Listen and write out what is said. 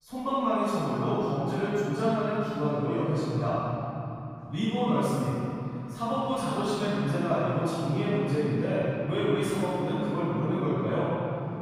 손방망이 처벌로 범죄를 조장하는 기관으로 여겨집니다. 리브오널스님. 사법부 자존심의 문제가 아니고 정의의 문제인데 왜 우리 사법부는 그걸 모르는 걸까요?